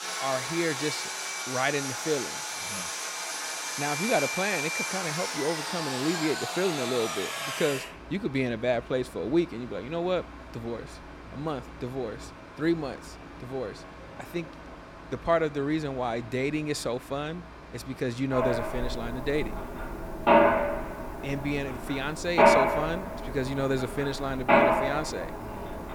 are here just right in the filling mm-hmm. Now, if you got a plan, it could kind of help you overcome and alleviate the feeling a little bit because you could be in a bad place for a week and you'd be like, you know what? Divorce. A month, divorce. Three months, divorce. I think the part of the reason why dating is so fun is because you know there's a finish line to dating. And being a fiance, it's so fun. It's because you know there's a finish line to being a fiance. Mm-hmm.